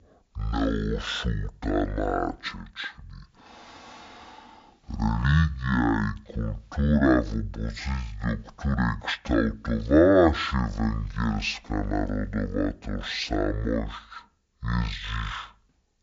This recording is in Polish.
neosultanacie, czyli religia i kultura, w opozycji do której kształtowała się węgierska narodowa tożsamość, jest dziś